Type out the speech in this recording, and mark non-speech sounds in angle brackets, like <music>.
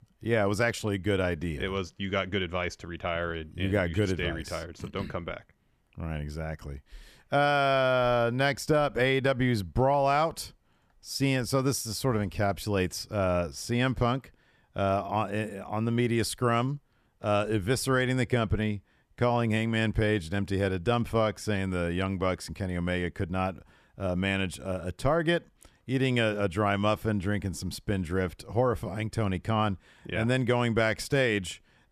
Yeah, it was actually a good idea. It was. You got good advice to retire. And, you and got you good advice stay retired. So, don't come back. <clears throat> All right. Exactly. Uh, next up, AEW's brawl out. CN, so this is sort of encapsulates uh, CM Punk uh, on, on the media scrum, uh, eviscerating the company calling hangman page an empty-headed dumb fuck saying the young bucks and kenny omega could not uh, manage uh, a target eating a, a dry muffin drinking some spindrift, horrifying tony khan yeah. and then going backstage